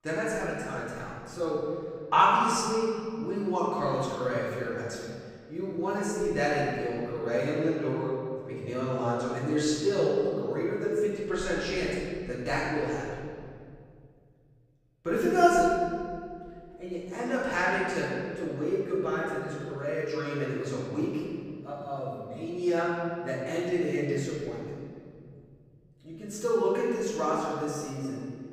The Mets have a ton of talent. So obviously, we want Carlos Correa if you're a Mets fan. You want to see that infield with Correa and Lindor, with McNeil and Alonso, and there's still a greater than 50% chance that that will happen. But if it doesn't, and you end up having to, to wave goodbye to this Correa dream and it was a week of mania that ended in disappointment, you can still look at this roster this season